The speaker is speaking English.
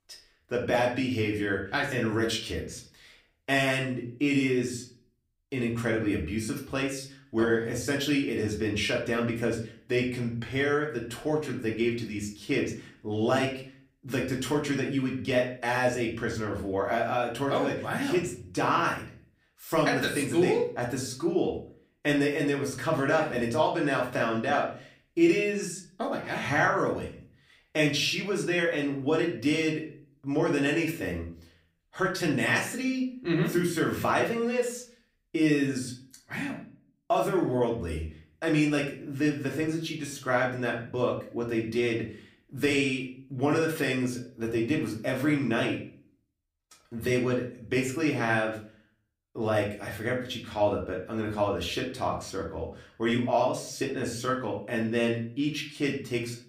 the bad behavior I see. and rich kids and it is an incredibly abusive place where okay. essentially it has been shut down because they compare the torture that they gave to these kids like like the torture that you would get as a prisoner of war a, a torture, Oh, torture like wow. kids died from at the, the things school? That they, at the school and they and it was covered wow. up and it's all been now found out it is oh my God. harrowing and she was there and what it did more than anything her tenacity mm-hmm. through surviving this is wow, otherworldly. I mean like the the things that she described in that book, what they did, they one of the things that they did was every night, they would basically have like I forget what she called it, but I'm gonna call it a shit talk circle where you all sit in a circle and then each kid takes a,